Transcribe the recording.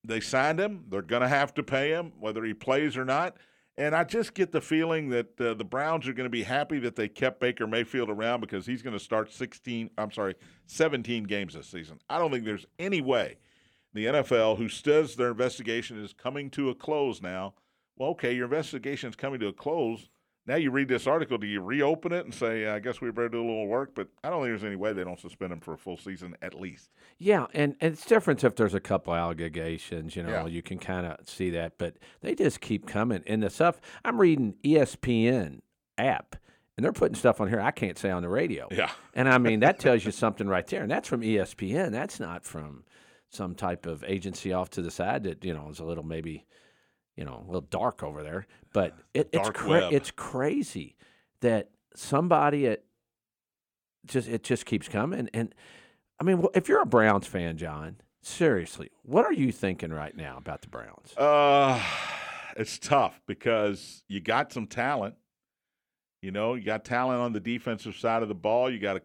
they signed him they're going to have to pay him whether he plays or not and I just get the feeling that uh, the Browns are going to be happy that they kept Baker Mayfield around because he's going to start sixteen. I'm sorry, seventeen games this season. I don't think there's any way the NFL, who says their investigation is coming to a close now, well, okay, your investigation is coming to a close. Now you read this article, do you reopen it and say, uh, I guess we better do a little work? But I don't think there's any way they don't suspend them for a full season at least. Yeah, and, and it's different if there's a couple allegations. You know, yeah. you can kind of see that, but they just keep coming And the stuff. I'm reading ESPN app, and they're putting stuff on here I can't say on the radio. Yeah. And I mean, that tells you something right there. And that's from ESPN. That's not from some type of agency off to the side that, you know, is a little maybe. You know, a little dark over there, but it, it's cra- it's crazy that somebody it just it just keeps coming. And I mean, if you're a Browns fan, John, seriously, what are you thinking right now about the Browns? Uh, it's tough because you got some talent. You know, you got talent on the defensive side of the ball. You got a